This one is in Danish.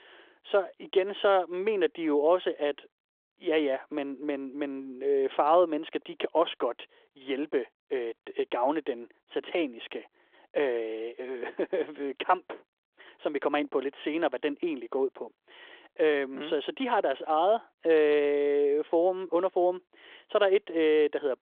så igen så mener de jo også at ja ja men men men øh, farvede mennesker de kan også godt hjælpe øh, gavne den sataniske øh, øh, kamp som vi kommer ind på lidt senere, hvad den egentlig går ud på. Mm. Så, så de har deres eget øh, forum, underforum. Så er der et, øh, der hedder